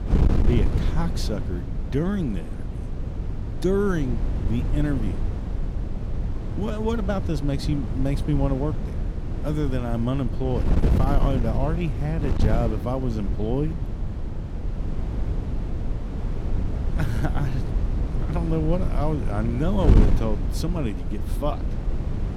to be a cocksucker during the interview during the interview what what about this makes you makes me want to work there other than i'm unemployed if I, I already had a job if i was employed I, I, don't know what I. Was, I know I would have told somebody to get fucked.